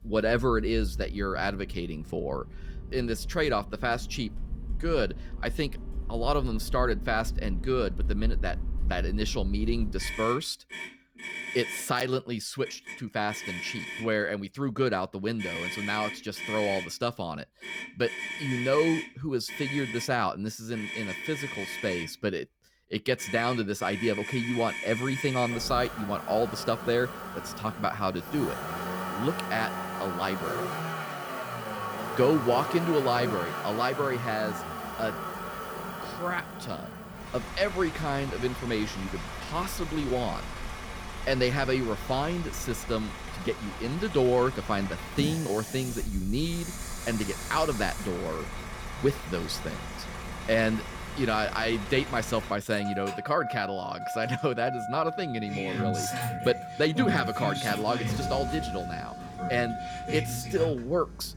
whatever it is that you're advocating for in this trade-off the fast cheap good i think a lot of them started fast and good but the minute that, that initial meeting dispersed it silently switched to fast and cheap where and we threw good out the window and so now it's just throw all the stuff on it but you know who has figured this out and this is in, in a physical space but it it gets down to this idea of okay you want everything on the site you want all the stuff there let's talk about how to do it look at a library go walk into a library a library has a crap ton of every kind of information you could possibly want and they have a refined system to get you in the door to find the thing or things that you need and to get out of that door with those things and you know I, I date myself by saying you know the card catalog I know that is not a thing anymore really but they do have a card catalog it's just all digital now and it still works